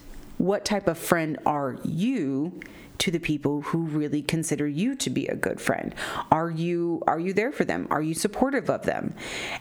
what type of friend are you to the people who really consider you to be a good friend are you are you there for them are you supportive of them